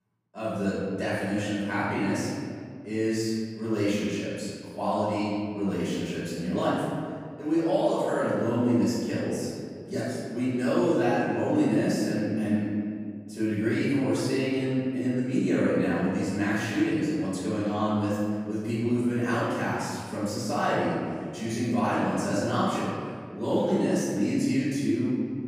of the definition of happiness is relationships quality relationships in your life and we all have heard loneliness kills yes we know that loneliness and, and to a degree even what we're seeing in, in the media right now with these mass shootings and what's going on with, with people who've been outcasts from society choosing violence as an option loneliness leads you to